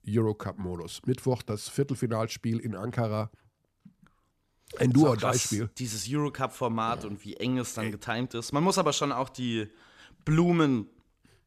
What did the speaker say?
Eurocup-Modus. Mittwoch das Viertelfinalspiel in Ankara. Ein Duodai-Spiel. Dieses Eurocup-Format ja. und wie eng es dann Ey. getimt ist. Man muss aber schon auch die Blumen,